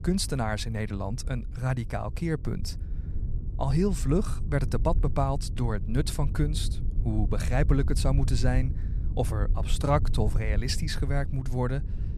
kunstenaars in Nederland een radicaal keerpunt. Al heel vlug werd het debat bepaald door het nut van kunst, hoe begrijpelijk het zou moeten zijn, of er abstract of realistisch gewerkt moet worden